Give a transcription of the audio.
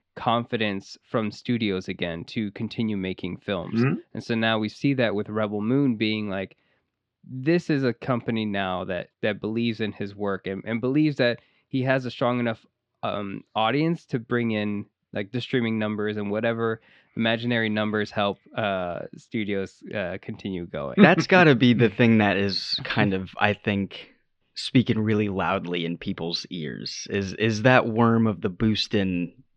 confidence from studios again to continue making films, mm-hmm. and so now we see that with Rebel Moon being like, this is a company now that that believes in his work and and believes that he has a strong enough um, audience to bring in like the streaming numbers and whatever imaginary numbers help uh, studios uh, continue going. That's got to be the thing that is kind of I think speaking really loudly in people's ears is is that worm of the boost in